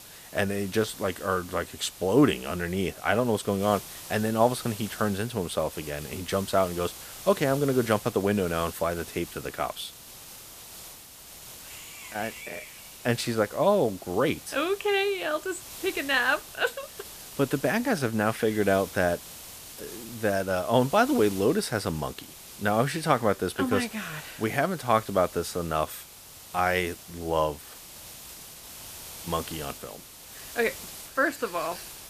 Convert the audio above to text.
and they just like are like exploding underneath I don't know what's going on and then all of a sudden he turns into himself again and he jumps out and goes okay I'm gonna go jump out the window now and fly the tape to the cops and she's like oh great okay i'll just take a nap but the bad guys have now figured out that that uh, oh and by the way lotus has a monkey now i should talk about this because oh my God. we haven't talked about this enough i love monkey on film okay first of all